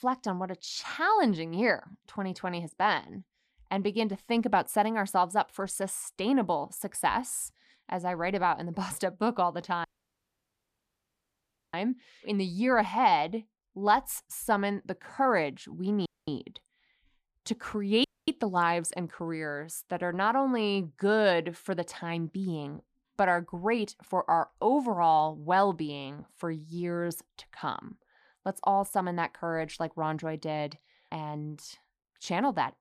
on what a challenging year 2020 has been and begin to think about setting ourselves up for sustainable success, as I write about in the Bust book all the time, in the year ahead, let's summon the courage we need to create the lives and careers that are not only good for the time being, but are great for our overall well being for years to come. Let's all summon that courage, like Ronjoy did. And channel that